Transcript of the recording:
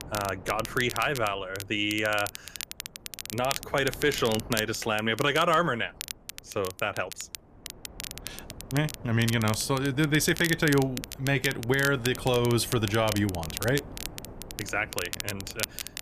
godfrey high valor the uh, not quite official knight of Slamme, but i got armor now so that helps i mean you know so they say to you make it wear the clothes for the job you want right exactly and